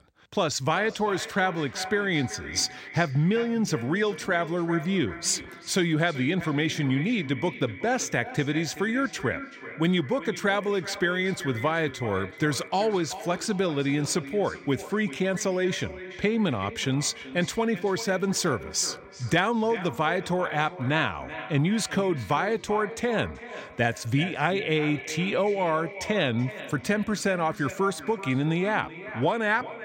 Plus, Viator's travel experiences have millions of real traveler reviews, so you have the information you need to book the best activities for your trip. When you book a travel experience with Viator, there's always flexibility and support with free cancellation, payment options, and 24 7 service. Download the Viator app now and use code Viator10, that's V I A T O R 10, for 10% off your first booking in the app. One app,